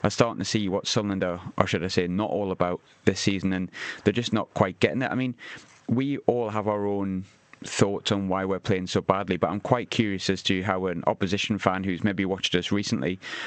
are starting to see what Sunderland, or should I say, not all about this season, and they're just not quite getting it. I mean, we all have our own thoughts on why we're playing so badly but i'm quite curious as to how an opposition fan who's maybe watched us recently